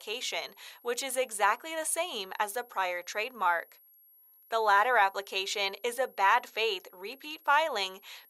which is exactly the same as the prior trademark. The latter application is a bad faith repeat filing